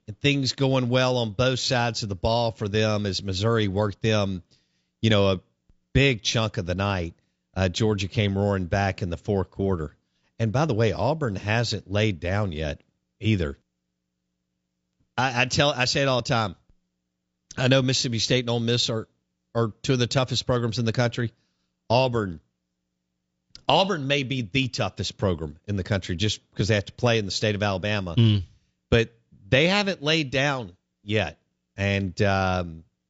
and things going well on both sides of the ball for them as Missouri worked them, you know, a big chunk of the night. Uh, Georgia came roaring back in the fourth quarter, and by the way, Auburn hasn't laid down yet either. I, I tell, I say it all the time. I know Mississippi State and Ole Miss are are two of the toughest programs in the country. Auburn, Auburn may be the toughest program in the country just because they have to play in the state of Alabama. Mm but they haven't laid down yet and um,